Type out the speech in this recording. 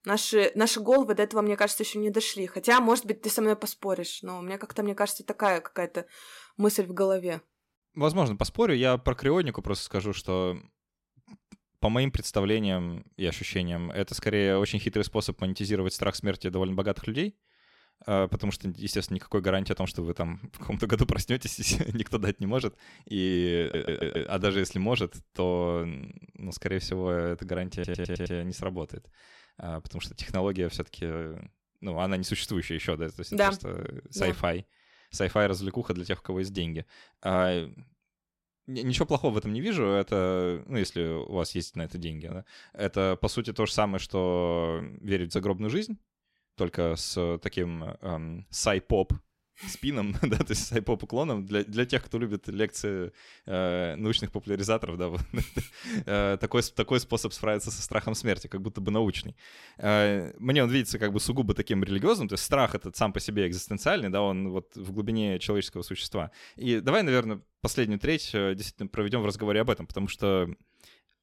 наши, наши головы до этого, мне кажется, еще не дошли. Хотя, может быть, ты со мной поспоришь, но у меня как-то, мне кажется, такая какая-то мысль в голове. Возможно, поспорю. Я про Крионику просто скажу, что по моим представлениям и ощущениям, это скорее очень хитрый способ монетизировать страх смерти довольно богатых людей. Потому что, естественно, никакой гарантии о том, что вы там в каком-то году проснетесь, никто дать не может. И, а даже если может, то, ну, скорее всего, эта гарантия не сработает. Потому что технология все-таки ну, она не существующая еще, да, то есть это да. просто сай-фай. Sci-fi. Yeah. sci fi развлекуха для тех, у кого есть деньги. А ничего плохого в этом не вижу. Это ну, если у вас есть на это деньги. Да? Это по сути то же самое, что верить в загробную жизнь только с таким эм, сай-поп-спином, да, то есть сай уклоном для, для тех, кто любит лекции э, научных популяризаторов, да, вот, э, такой, такой способ справиться со страхом смерти, как будто бы научный. Э, мне он видится как бы сугубо таким религиозным, то есть страх этот сам по себе экзистенциальный, да, он вот в глубине человеческого существа. И давай, наверное, последнюю треть действительно проведем в разговоре об этом, потому что